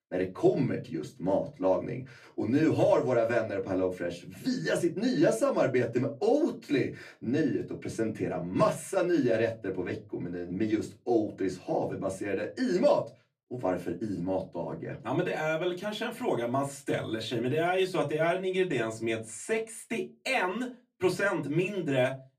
när det kommer till just matlagning. Och nu har våra vänner på HelloFresh, via sitt nya samarbete med Oatly nöjet att presentera massa nya rätter på veckomenyn med just Oatlys havrebaserade imat. mat och varför i matbage? Ja, men det är väl kanske en fråga man ställer sig. Men det är ju så att det är en ingrediens med 61 procent mindre